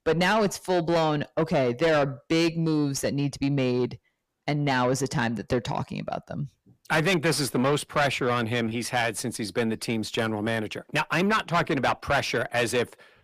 but now it's full blown. Okay, there are big moves that need to be made and now is the time that they're talking about them. I think this is the most pressure on him he's had since he's been the team's general manager. Now, I'm not talking about pressure as if